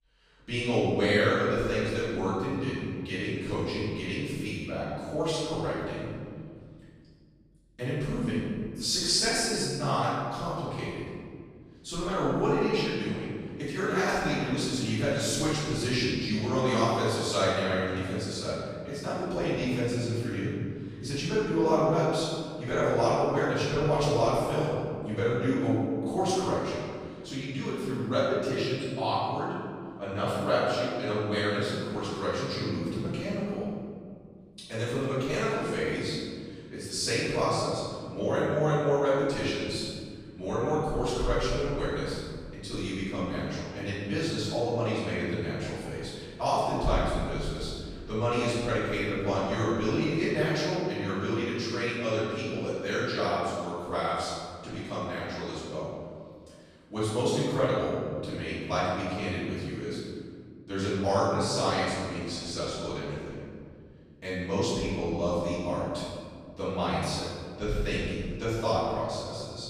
being aware of the things that worked and didn't, getting coaching, getting feedback, course correcting, and improving. Success is not complicated. So no matter what it is you're doing, if you're an athlete and you're listening, to this and you've had to switch positions, you were on the offensive side, now you're on the defensive side. It's not that playing defense isn't for you; it's that you better do a lot of reps. You better have a lot of awareness. You better watch a lot of film. You better do a course correction. So you do it through repetitions, awkward, enough reps, you'll, and awareness, and course corrections. You'll move to mechanical, and then from the mechanical phase, it's the same process: more and more and more repetitions. More and more course correction and awareness until you become natural. And in business, all the money's made at the natural phase. Oftentimes in business, the money is predicated upon your ability to get natural and your ability to train other people at their jobs or crafts to become natural as well. What's most incredible to me, if I can be candid with you, is there's an art and a science to being successful at anything, and most people love the art the mindset the thinking the thought processes